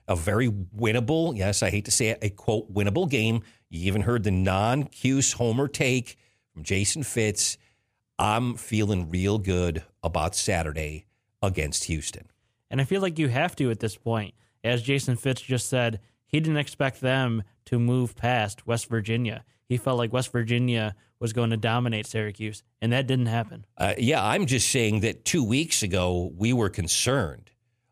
a very winnable, yes, I hate to say it, a quote, winnable game. You even heard the non-Cuse homer take from Jason Fitz. I'm feeling real good about Saturday against Houston. And I feel like you have to at this point. As Jason Fitz just said, he didn't expect them to move past West Virginia. He felt like West Virginia was going to dominate Syracuse, and that didn't happen. Uh, yeah, I'm just saying that two weeks ago, we were concerned